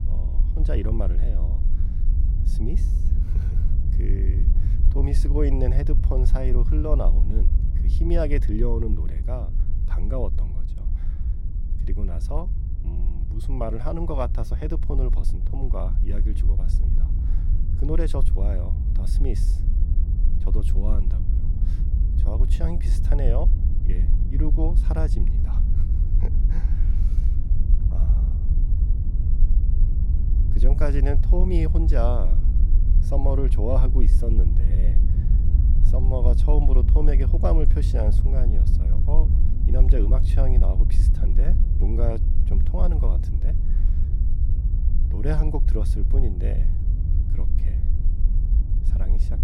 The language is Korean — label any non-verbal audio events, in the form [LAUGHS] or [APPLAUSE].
어, 혼자 이런 말을 해요. 스미스. [LAUGHS] 그 톰이 쓰고 있는 헤드폰 사이로 흘러 나오는 그 희미하게 들려오는 노래가 반가웠던 거죠. 그리고 나서 음, 무슨 말을 하는 것 같아서 헤드폰을 벗은 톰과 이야기를 주고 받습니다. 그 노래 저 좋아요. 더 스미스. 저도 좋아한다고요. 저하고 취향이 비슷하네요. 예, 이러고 사라집니다. [LAUGHS] 아, 그 전까지는 톰이 혼자. 썸머를 좋아하고 있었는데 썸머가 처음으로 톰에게 호감을 표시한 순간이었어요. 어? 이 남자 음악 취향이 나하고 비슷한데? 뭔가 좀 통하는 것 같은데? 노래 한곡 들었을 뿐인데 그렇게 사랑이